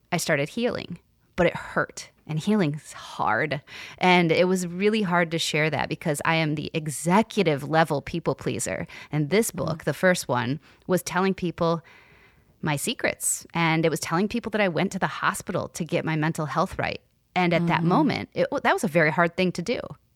I started healing. But it hurt and healing is hard and it was really hard to share that because I am the executive level people pleaser and this book, mm-hmm. the first one, was telling people my secrets. And it was telling people that I went to the hospital to get my mental health right. And at mm-hmm. that moment, it, that was a very hard thing to do.